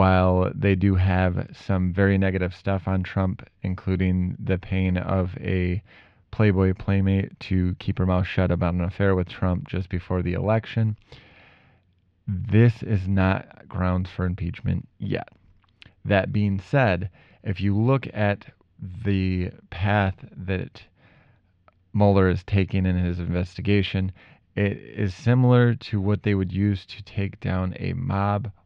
they do have some very negative stuff on Trump, including the pain of a Playboy playmate to keep her mouth shut about an affair with Trump just before the election, this is not grounds for impeachment yet. That being said, if you look at the path that Mueller is taking in his investigation, it is similar to what they would use to take down a mob